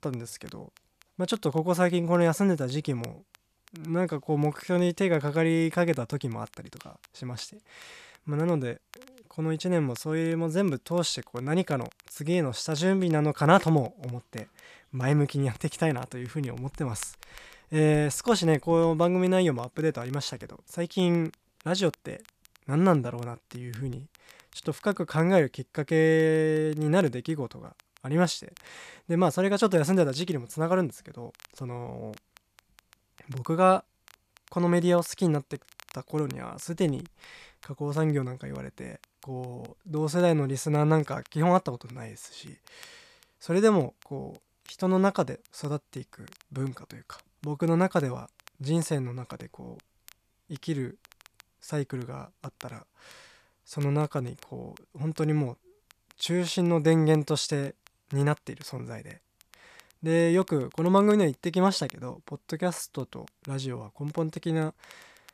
たんですけど、まあちょっとここ最近この休んでた時期も、なんかこう目標に手がかかりかけた時もあったりとかしまして、なので、この一年もそういうも全部通して、こう何かの次への下準備なのかなとも思って、前向きにやっていきたいなというふうに思ってます。少しね、この番組内容もアップデートありましたけど、最近、ラジオって何なんだろうなっていうふうにちょっと深く考えるきっかけになる出来事がありましてでまあそれがちょっと休んでいた時期にもつながるんですけどその僕がこのメディアを好きになってった頃にはすでに加工産業なんか言われてこう同世代のリスナーなんか基本あったことないですしそれでもこう人の中で育っていく文化というか僕の中では人生の中でこう生きるサイクルがあったらその中にこう本当にもう中心の電源として担っている存在ででよくこの番組には言ってきましたけどポッドキャストとラジオは根本的な